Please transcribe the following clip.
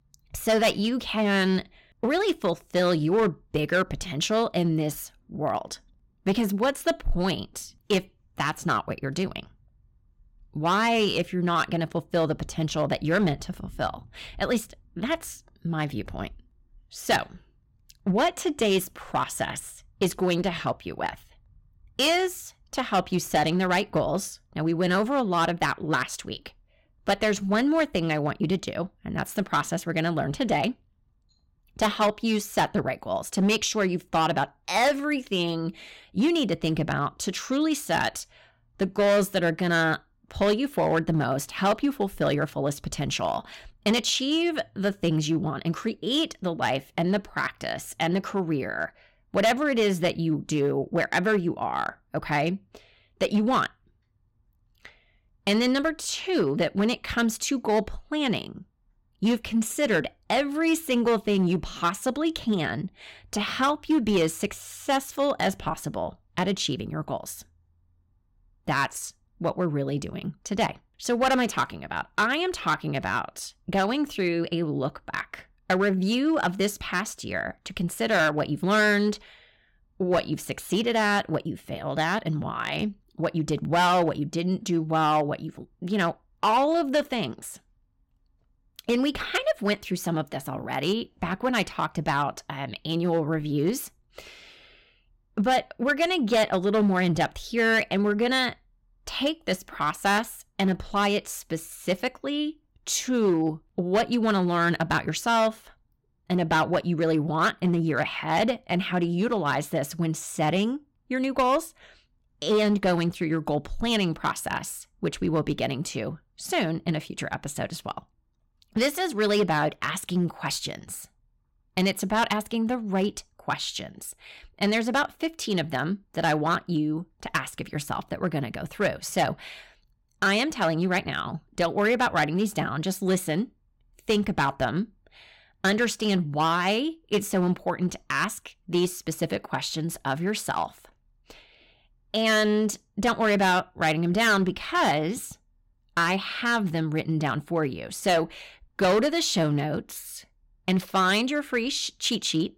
so that you can really fulfill your bigger potential in this world. Because what's the point if that's not what you're doing? Why if you're not going to fulfill the potential that you're meant to fulfill? At least that's my viewpoint. So, what today's process is going to help you with is to help you setting the right goals. Now we went over a lot of that last week. But there's one more thing I want you to do, and that's the process we're going to learn today to help you set the right goals, to make sure you've thought about everything you need to think about to truly set the goals that are going to pull you forward the most, help you fulfill your fullest potential and achieve the things you want and create the life and the practice and the career. Whatever it is that you do, wherever you are, okay, that you want. And then, number two, that when it comes to goal planning, you've considered every single thing you possibly can to help you be as successful as possible at achieving your goals. That's what we're really doing today. So, what am I talking about? I am talking about going through a look back. A review of this past year to consider what you've learned, what you've succeeded at, what you failed at, and why, what you did well, what you didn't do well, what you've, you know, all of the things. And we kind of went through some of this already back when I talked about um, annual reviews, but we're gonna get a little more in depth here and we're gonna take this process and apply it specifically to what you want to learn about yourself and about what you really want in the year ahead and how to utilize this when setting your new goals and going through your goal planning process which we will be getting to soon in a future episode as well this is really about asking questions and it's about asking the right questions and there's about 15 of them that I want you to ask of yourself that we're going to go through so I am telling you right now, don't worry about writing these down. Just listen, think about them, understand why it's so important to ask these specific questions of yourself. And don't worry about writing them down because I have them written down for you. So go to the show notes. And find your free sh- cheat sheet